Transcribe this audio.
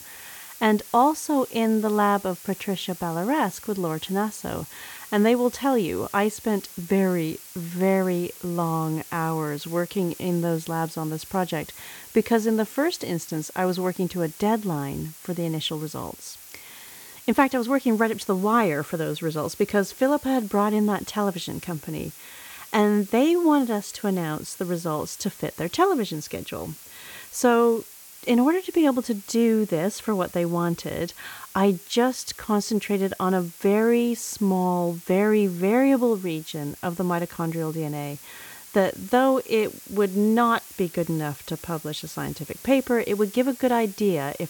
and also in the lab of Patricia Ballaresque with Laura Tenasso. And they will tell you, I spent very, very long hours working in those labs on this project, because in the first instance, I was working to a deadline for the initial results. In fact, I was working right up to the wire for those results because Philippa had brought in that television company and they wanted us to announce the results to fit their television schedule. So, in order to be able to do this for what they wanted, I just concentrated on a very small, very variable region of the mitochondrial DNA that, though it would not be good enough to publish a scientific paper, it would give a good idea